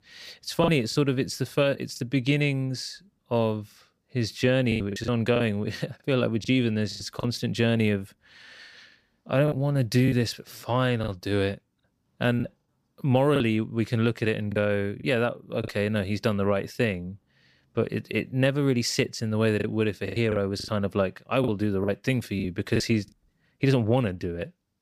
It's funny. It's sort of. It's the first. It's the beginnings of his journey, which is ongoing. I feel like with Jeevan, there's this constant journey of. I don't want to do this, but fine, I'll do it, and. Morally, we can look at it and go, yeah, that okay, no, he's done the right thing, but it, it never really sits in the way that it would if a hero was kind of like, I will do the right thing for you because he's he doesn't want to do it.